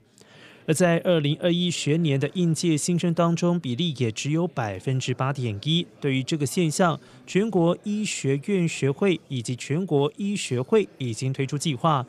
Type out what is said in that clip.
而在二零二一学年的应届新生当中，比例也只有百分之八点一。对于这个现象，全国医学院学会以及全国医学会已经推出计划